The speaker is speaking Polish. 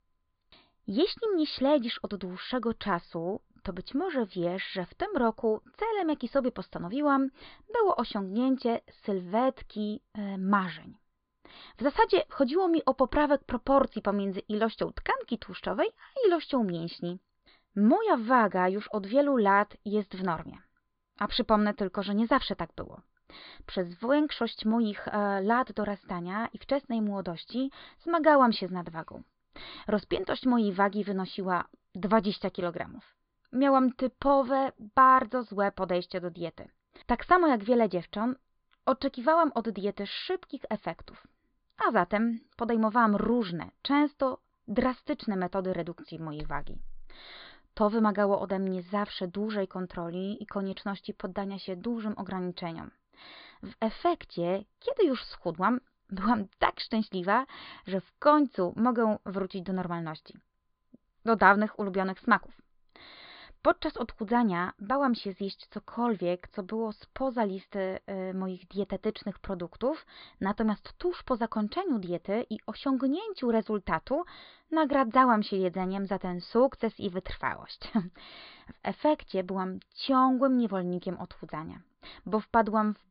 Jeśli mnie śledzisz od dłuższego czasu, to być może wiesz, że w tym roku celem jaki sobie postanowiłam, było osiągnięcie sylwetki e, marzeń. W zasadzie chodziło mi o poprawę proporcji pomiędzy ilością tkanki tłuszczowej a ilością mięśni. Moja waga już od wielu lat jest w normie, a przypomnę tylko, że nie zawsze tak było. Przez większość moich e, lat dorastania i wczesnej młodości zmagałam się z nadwagą. Rozpiętość mojej wagi wynosiła 20 kg. Miałam typowe, bardzo złe podejście do diety. Tak samo jak wiele dziewcząt, oczekiwałam od diety szybkich efektów. A zatem podejmowałam różne, często drastyczne metody redukcji mojej wagi. To wymagało ode mnie zawsze dużej kontroli i konieczności poddania się dużym ograniczeniom. W efekcie, kiedy już schudłam, byłam tak szczęśliwa, że w końcu mogę wrócić do normalności do dawnych ulubionych smaków. Podczas odchudzania bałam się zjeść cokolwiek, co było spoza listy y, moich dietetycznych produktów, natomiast tuż po zakończeniu diety i osiągnięciu rezultatu nagradzałam się jedzeniem za ten sukces i wytrwałość. W efekcie byłam ciągłym niewolnikiem odchudzania, bo wpadłam w